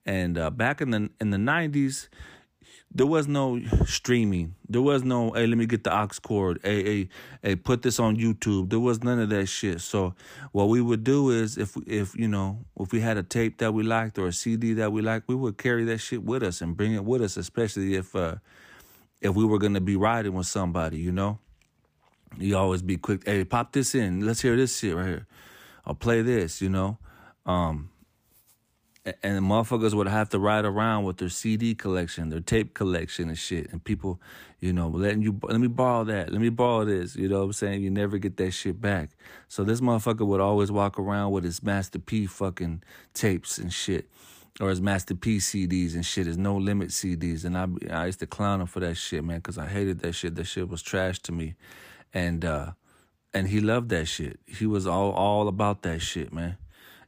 and uh, back in the in the 90s there was no streaming there was no hey let me get the ox cord hey hey hey put this on youtube there was none of that shit so what we would do is if if you know if we had a tape that we liked or a cd that we liked we would carry that shit with us and bring it with us especially if uh, if we were going to be riding with somebody you know you always be quick hey pop this in let's hear this shit right here I'll play this you know um, And the motherfuckers would have to ride around with their CD collection, their tape collection and shit. And people, you know, letting you, let me borrow that. Let me borrow this. You know what I'm saying? You never get that shit back. So this motherfucker would always walk around with his Master P fucking tapes and shit. Or his Master P CDs and shit. His No Limit CDs. And I I used to clown him for that shit, man, because I hated that shit. That shit was trash to me. And, uh, and he loved that shit. He was all, all about that shit, man.